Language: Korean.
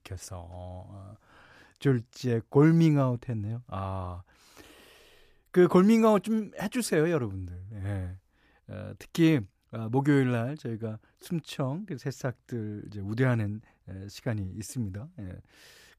어, 졸지에 골밍아웃 했네요. 아. 그 골밍아웃 좀 해주세요, 여러분들. 예. 네. 어, 특히, 목요일날 저희가 숨청, 새싹들 이제 우대하는 시간이 있습니다. 예. 네.